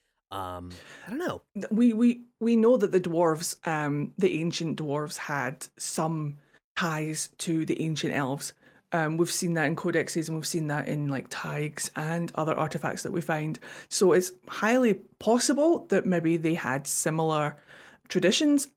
Um, I don't know. We we we know that the dwarves, um, the ancient dwarves, had some ties to the ancient elves. Um, we've seen that in codexes and we've seen that in, like, tags and other artefacts that we find. So it's highly possible that maybe they had similar traditions,